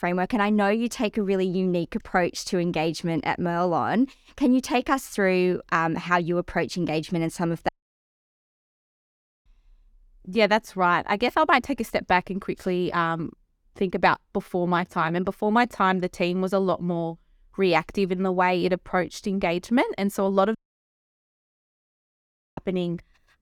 and i know you take a really unique approach to engagement at merlon can you take us through um, how you approach engagement and some of that yeah, that's right. I guess I might take a step back and quickly um think about before my time. And before my time the team was a lot more reactive in the way it approached engagement. And so a lot of happening